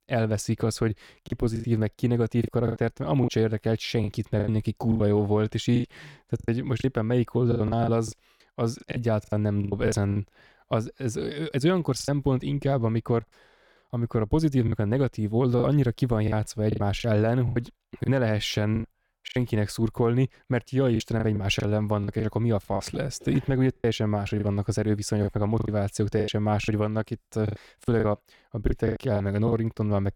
elveszik az, hogy ki pozitív, meg ki negatív karaktert, mert amúgy sem érdekelt senkit, mert mindenki kurva jó volt, és így. Tehát, hogy most éppen melyik oldalon áll, az az egyáltalán nem dob ezen. Az, ez, ez olyankor szempont inkább, amikor amikor a pozitív, meg a negatív oldal annyira ki van játszva egymás ellen, hogy ne lehessen senkinek szurkolni, mert ja Istenem egymás ellen vannak, és akkor mi a fasz lesz. Itt meg ugye teljesen máshogy vannak az erőviszonyok, meg a motivációk teljesen máshogy vannak. Itt főleg a, a britekkel, meg a Norringtonval,